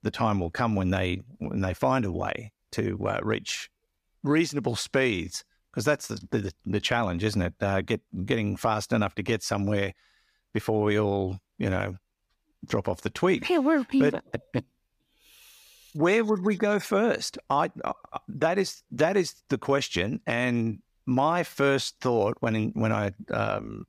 the time will come when they when they find a way to uh, reach reasonable speeds, because that's the, the, the challenge, isn't it? Uh, get, getting fast enough to get somewhere. Before we all, you know, drop off the tweet. Hey, we're but, but where would we go first? I uh, that is that is the question. And my first thought when in, when I um,